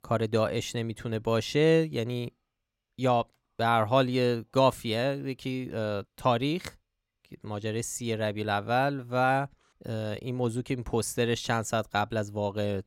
کار داعش نمیتونه باشه یعنی یا بر هر یه گافیه یکی تاریخ ماجره سی رویل اول و این موضوع که این پوسترش چند ساعت قبل از واقع